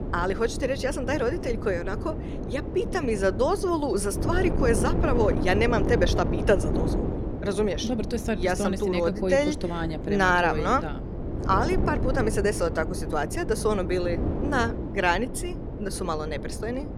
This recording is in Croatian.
ali hoćete reći, ja sam taj roditelj koji je onako, ja pitam i za dozvolu za stvari koje zapravo, ja nemam tebe šta pitat za dozvolu. Razumiješ? Dobro, to je stvar, ja sam tu poštovanja Prema naravno. Tvoje, da. Ali par puta mi se desila takva situacija da su ono bili na granici da su malo nepristojni,